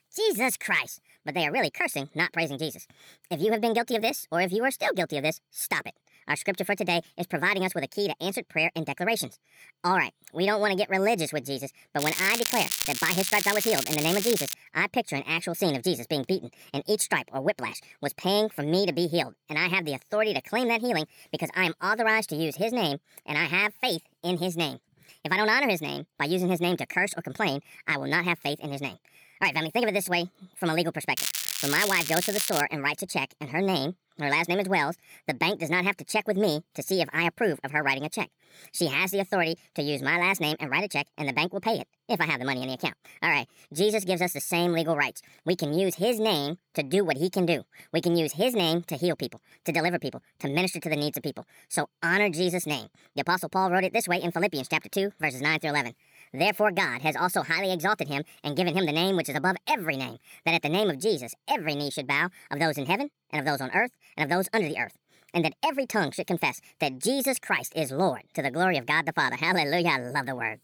Jesus Christ. But they are really cursing, not praising Jesus. If you have been guilty of this, or if you are still guilty of this, stop it. Our scripture for today is providing us with a key to answered prayer and declarations. All right, we don't want to get religious with Jesus, but when I declare that by his stripes I was healed in the name of Jesus, I picture an actual scene of Jesus being beaten, and each stripe or whiplash was paying for me to be healed. And I have the authority to claim that healing because I am authorized to use his name and I have faith in his name. If I don't honor his name by using his name to curse or complain, I will not have faith in his name. All right, family, think of it this way from a legal perspective. When my wife goes to the store and writes a check and her name, her last name is Wells, the bank does not have to check with me to see if I approve of her writing a check. She has the authority to use my last name and write a check and the bank will pay it if I have the money in the account. All right. Jesus gives us the same legal rights. We can use his name to do what he can do. We can use his name to heal people, to deliver people, to minister to the needs of people. So honor Jesus' name. The apostle Paul wrote it this way in Philippians chapter two, verses nine through 11. Therefore, God has also highly exalted him and given him the name which is above every name, that at the name of Jesus every knee should bow of those in heaven and of those on earth and of those under the earth, and that every tongue should confess that Jesus Christ is Lord to the glory of God the Father. Hallelujah! I love the word.